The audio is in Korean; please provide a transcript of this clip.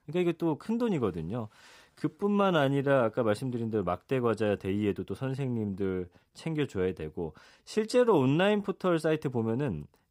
이게 또큰 돈이거든요. 그 뿐만 아니라 아까 말씀드린 대로 막대 과자 데이에도 또 선생님들 챙겨줘야 되고, 실제로 온라인 포털 사이트 보면은